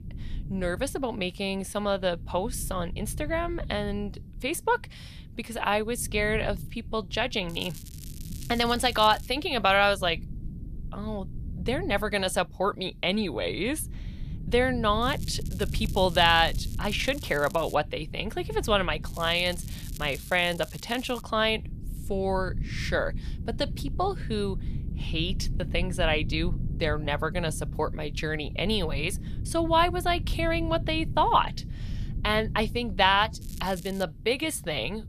nervous about making some of the posts on Instagram and Facebook because I was scared of people judging me. And then once I got thinking about it, I was like, oh, they're never gonna support me, anyways. They're not the people that I should care about what they think. Like if it's one of my clients, my friends, a potential client, for sure. But the people who, Hate the things that I do, they're never going to support my journey, anyways. So, why was I caring what they thought? And I think that has been the biggest thing,